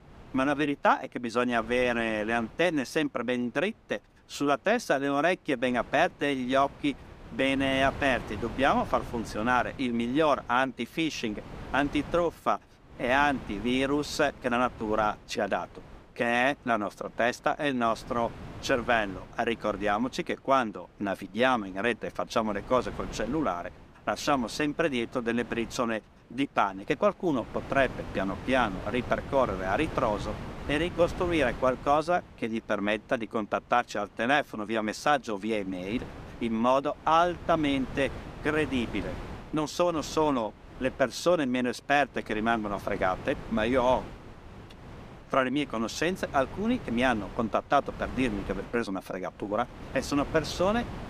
Ma la verità è che bisogna avere le antenne sempre ben dritte sulla testa, le orecchie ben aperte e gli occhi bene aperti. Dobbiamo far funzionare il miglior anti-phishing, anti-truffa e antivirus che la natura ci ha dato che è la nostra testa e il nostro cervello. Ricordiamoci che quando navighiamo in rete e facciamo le cose col cellulare, lasciamo sempre dietro delle briciole di pane che qualcuno potrebbe piano piano ripercorrere a ritroso e ricostruire qualcosa che gli permetta di contattarci al telefono via messaggio o via email in modo altamente credibile. Non sono solo le persone meno esperte che rimangono fregate, ma io ho... Tra le mie conoscenze, alcuni che mi hanno contattato per dirmi che avevo preso una fregatura e sono persone